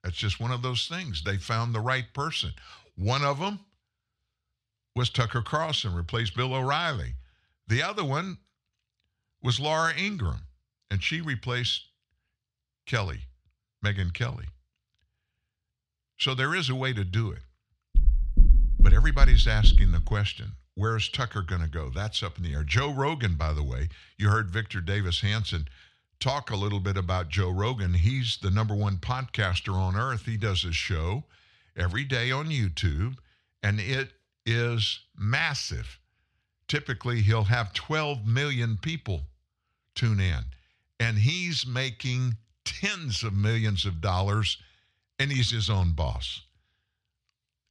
just one of those things, they found the right person. one of them was tucker carlson, replaced bill o'reilly. the other one was laura ingram, and she replaced kelly, megan kelly. so there is a way to do it. but everybody's asking the question. Where is Tucker going to go? That's up in the air. Joe Rogan, by the way, you heard Victor Davis Hansen talk a little bit about Joe Rogan. He's the number one podcaster on earth. He does a show every day on YouTube, and it is massive. Typically, he'll have 12 million people tune in, and he's making tens of millions of dollars, and he's his own boss.